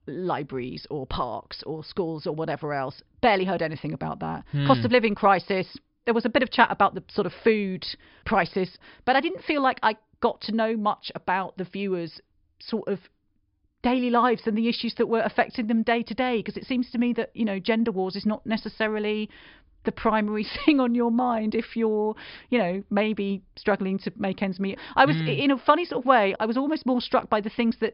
libraries or parks or schools or whatever else, barely heard anything about that. Hmm. Cost of living crisis. There was a bit of chat about the sort of food crisis, but I didn't feel like I got to know much about the viewers' sort of daily lives and the issues that were affecting them day to day. Because it seems to me that, you know, gender wars is not necessarily. The primary thing on your mind if you're, you know, maybe struggling to make ends meet. I was, mm. in a funny sort of way, I was almost more struck by the things that